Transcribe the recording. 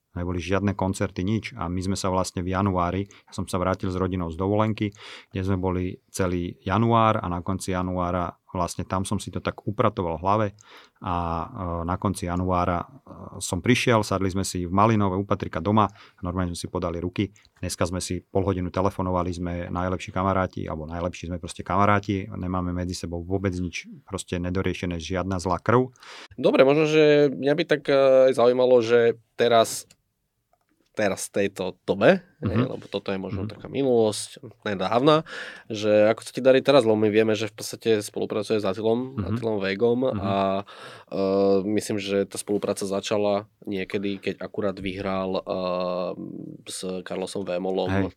neboli žiadne koncerty, nič. A my sme sa vlastne v januári, ja som sa vrátil s rodinou z dovolenky, kde sme boli celý január a na konci januára vlastne tam som si to tak upratoval v hlave a na konci januára som prišiel, sadli sme si v Malinove u Patrika doma, a normálne sme si podali ruky, dneska sme si polhodinu telefonovali, sme najlepší kamaráti, alebo najlepší sme proste kamaráti, nemáme medzi sebou vôbec nič, nedoriešené, žiadna zlá krv. Dobre, možno, že mňa by tak zaujímalo, že teraz teraz tejto tobe, mm-hmm. lebo toto je možno mm-hmm. taká minulosť, nedávna, že ako sa ti darí teraz, lebo my vieme, že v podstate spolupracuje s Atilom mm-hmm. Vegom mm-hmm. a uh, myslím, že tá spolupráca začala niekedy, keď akurát vyhral uh, s Carlosom Vemolom